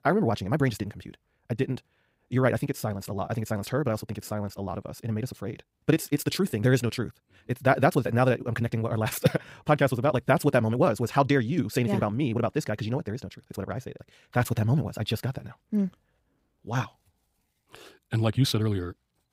I remember watching it. My brain just didn't compute. I didn't. You're right. I think it silenced a lot. I think it silenced her, but I also think it silenced a lot of us, and it made us afraid. But it's it's the truth thing. There is no truth. It's that that's what. Now that I, I'm connecting what our last. Podcast was about like that's what that moment was was how dare you say anything yeah. about me what about this guy because you know what there is no truth it's whatever I say like that's what that moment was I just got that now mm. wow and like you said earlier